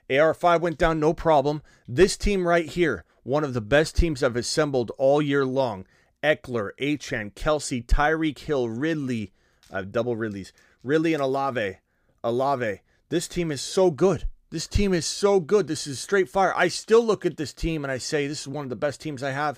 AR5 went down, no problem. This team right here, one of the best teams I've assembled all year long. Eckler, and Kelsey, Tyreek Hill, Ridley. I have double Ridley's. Really in Alave. Alave. This team is so good. This team is so good. This is straight fire. I still look at this team and I say, this is one of the best teams I